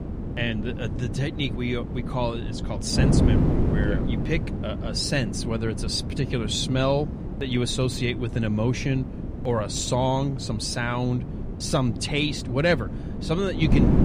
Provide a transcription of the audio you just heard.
and the, uh, the technique we we call it is called sense memory, where yeah. you pick a, a sense, whether it's a particular smell that you associate with an emotion or a song, some sound. Some taste, whatever. Something that you can